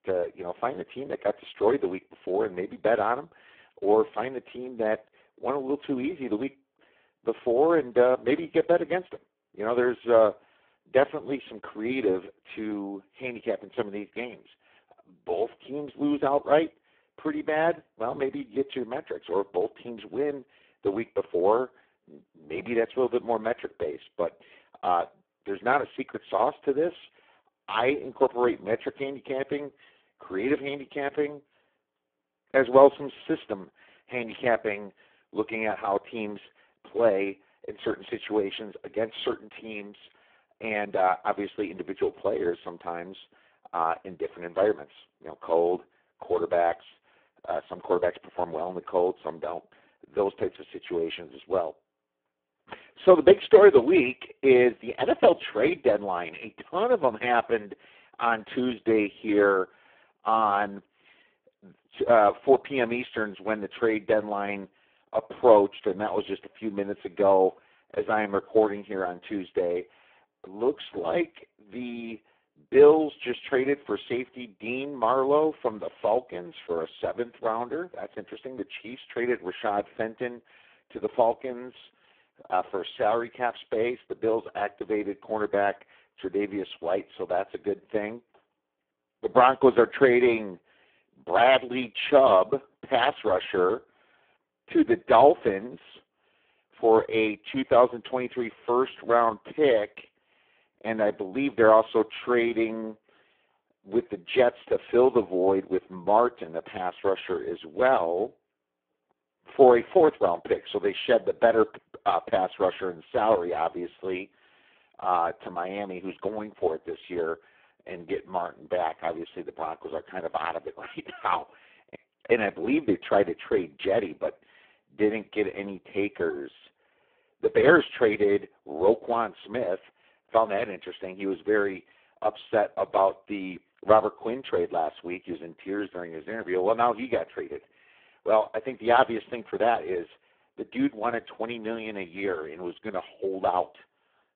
to you know find the team that got destroyed the week before and maybe bet on them, or find the team that won a little too easy the week before and uh, maybe you get bet against them you know there's uh, definitely some creative to handicapping some of these games both teams lose outright pretty bad well maybe you get to your metrics or if both teams win the week before maybe that's a little bit more metric based but uh, there's not a secret sauce to this i incorporate metric handicapping creative handicapping as well as some system handicapping looking at how teams Play in certain situations against certain teams and uh, obviously individual players sometimes uh, in different environments. You know, cold quarterbacks, uh, some quarterbacks perform well in the cold, some don't. Those types of situations as well. So, the big story of the week is the NFL trade deadline. A ton of them happened on Tuesday here on uh, 4 p.m. Easterns when the trade deadline approached and that was just a few minutes ago as I am recording here on Tuesday it looks like the bills just traded for safety Dean Marlowe from the Falcons for a seventh rounder that's interesting the Chiefs traded Rashad Fenton to the Falcons uh, for salary cap space the bills activated cornerback Tradavius White so that's a good thing. the Broncos are trading Bradley Chubb pass rusher. To the Dolphins for a 2023 first-round pick, and I believe they're also trading with the Jets to fill the void with Martin, a pass rusher as well, for a fourth-round pick. So they shed the better uh, pass rusher and salary, obviously, uh, to Miami, who's going for it this year and get Martin back. Obviously, the Broncos are kind of out of it right now, and I believe they tried to trade Jetty, but didn't get any takers. The Bears traded Roquan Smith, found that interesting. He was very upset about the Robert Quinn trade last week. He was in tears during his interview. Well, now he got traded. Well, I think the obvious thing for that is the dude wanted 20 million a year and was going to hold out